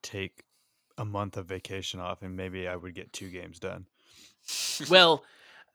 take a month of vacation off and maybe I would get two games done. Well,